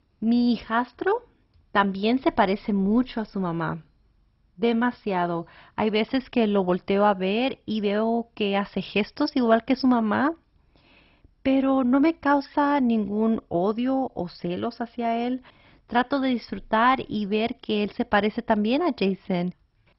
Mi hijastro también se parece mucho a su mamá demasiado. Hay veces que lo volteo a ver y veo que hace gestos igual que su mamá. Pero no me causa ningún odio o celos hacia él trato de disfrutar y ver que él se parece también a Jason.